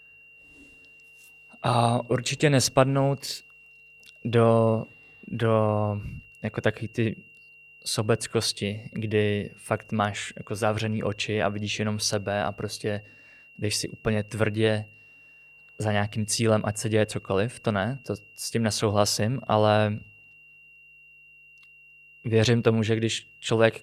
a určitě nespadnout do, do jako takové ty sobeckosti, kdy fakt máš jako zavřený oči a vidíš jenom sebe a prostě jdeš si úplně tvrdě za nějakým cílem, ať se děje cokoliv, to ne, to s tím nesouhlasím, ale věřím tomu, že když člověk